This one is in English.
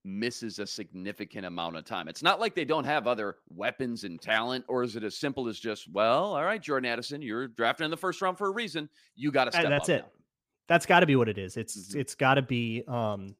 misses a significant amount of time? It's not like they don't have other weapons and talent, or is it as simple as just, well, all right, Jordan Addison, you're drafted in the first round for a reason. You gotta step I, that's up. That's it. Now. That's gotta be what it is. It's mm-hmm. it's gotta be um